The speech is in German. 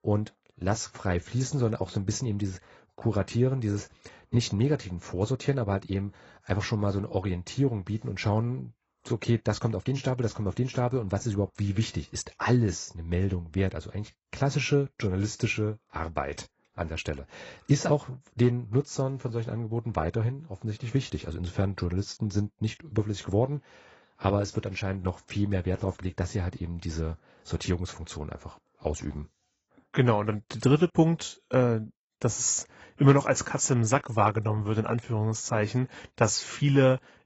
und lass frei fließen, sondern auch so ein bisschen eben dieses Kuratieren, dieses nicht negativen Vorsortieren, aber halt eben einfach schon mal so eine Orientierung bieten und schauen, Okay, das kommt auf den Stapel, das kommt auf den Stapel und was ist überhaupt wie wichtig? Ist alles eine Meldung wert? Also eigentlich klassische journalistische Arbeit an der Stelle. Ist auch den Nutzern von solchen Angeboten weiterhin offensichtlich wichtig. Also insofern Journalisten sind nicht überflüssig geworden, aber es wird anscheinend noch viel mehr Wert darauf gelegt, dass sie halt eben diese Sortierungsfunktion einfach ausüben. Genau, und dann der dritte Punkt. Äh dass es immer noch als Katze im Sack wahrgenommen wird, in Anführungszeichen, dass viele